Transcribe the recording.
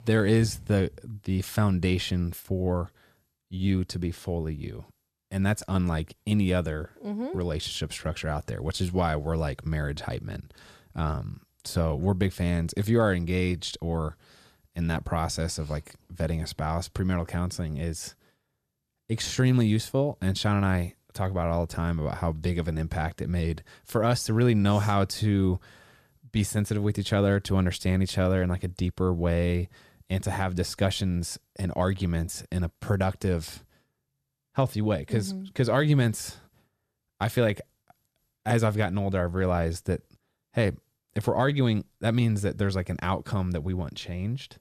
there is the the foundation for you to be fully you and that's unlike any other mm-hmm. relationship structure out there which is why we're like marriage hype men um so we're big fans if you are engaged or in that process of like vetting a spouse premarital counseling is extremely useful and Sean and I talk about it all the time about how big of an impact it made for us to really know how to be sensitive with each other to understand each other in like a deeper way and to have discussions and arguments in a productive healthy way cuz mm-hmm. cuz arguments i feel like as I've gotten older i've realized that hey if we're arguing that means that there's like an outcome that we want changed